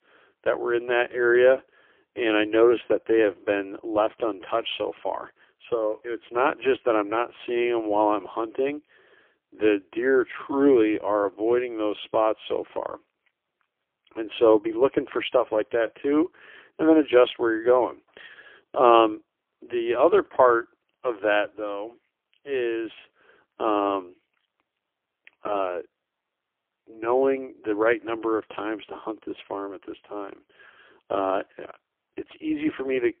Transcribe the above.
that were in that area, and I noticed that they have been left untouched so far. So it's not just that I'm not seeing them while I'm hunting. The deer truly are avoiding those spots so far. And so be looking for stuff like that too, and then adjust where you're going. Um, the other part of that, though, is um, uh, knowing the right number of times to hunt this farm at this time. Uh, it's easy for me to